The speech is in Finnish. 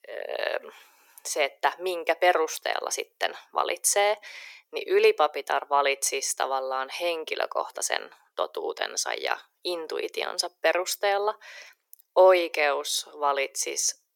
se, että minkä perusteella sitten valitsee, niin ylipapitar valitsi tavallaan henkilökohtaisen totuutensa ja intuitionsa perusteella. Oikeus valitsisi